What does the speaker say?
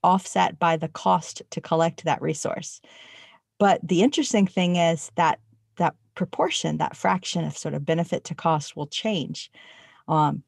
offset by the cost to collect that resource but the interesting thing is that that proportion that fraction of sort of benefit to cost will change um,